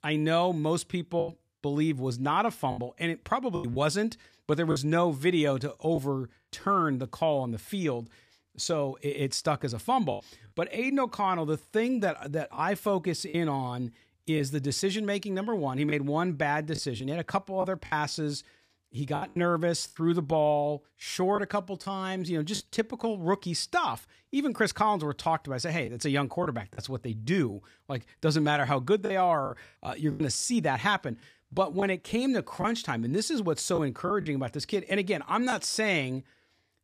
i know most people believe was not a fumble and it probably wasn't but there was no video to overturn the call on the field so it, it stuck as a fumble but aiden o'connell the thing that that i focus in on is the decision making number one he made one bad decision he had a couple other passes he got nervous, threw the ball, short a couple times, you know, just typical rookie stuff. Even Chris Collins were talked about. I said, hey, that's a young quarterback. That's what they do. Like, doesn't matter how good they are, uh, you're going to see that happen. But when it came to crunch time, and this is what's so encouraging about this kid. And again, I'm not saying